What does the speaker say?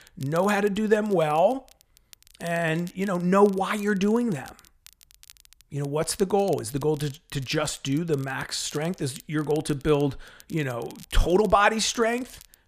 know how to do them well, and you know, know why you're doing them. You know, what's the goal? Is the goal to, to just do the max strength? Is your goal to build, you know, total body strength,